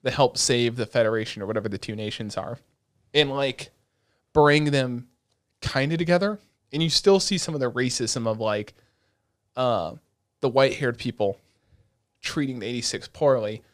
to help save the Federation or whatever the two nations are, and like bring them kind of together. And you still see some of the racism of like, uh the white-haired people. Treating the 86 poorly,